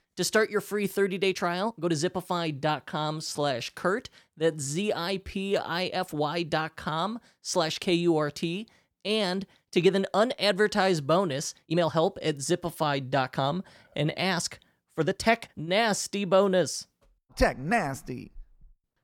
To start your free 30 day trial, go to slash Kurt. That's Z I P I F slash K U R T. And to get an unadvertised bonus, email help at zipify.com and ask for the tech nasty bonus. Tech nasty.